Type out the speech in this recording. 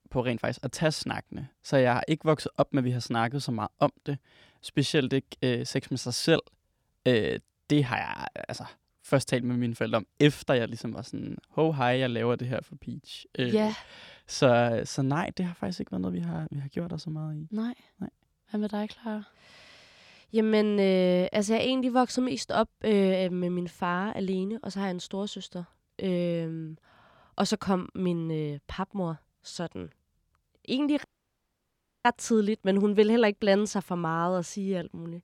på rent faktisk at tage snakkene. Så jeg har ikke vokset op med, at vi har snakket så meget om det. Specielt ikke øh, sex med sig selv. Øh, det har jeg... altså. Først talt med mine forældre om, efter jeg ligesom var sådan, oh, hej, jeg laver det her for Peach. Ja. Så, så nej, det har faktisk ikke været noget, vi har, vi har gjort der så meget i. Nej. Nej. Hvad der ikke klar? Jamen, øh, altså jeg er egentlig vokset mest op øh, med min far alene, og så har jeg en storesøster. Øh, og så kom min øh, papmor sådan, egentlig ret tidligt, men hun ville heller ikke blande sig for meget og sige alt muligt.